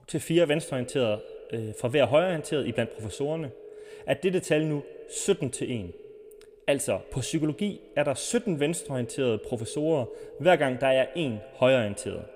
til fire venstreorienterede fra hver højreorienteret i blandt professorerne, at dette tal nu 17 til 1. Altså, på psykologi er der 17 venstreorienterede professorer, hver gang der er en højorienteret.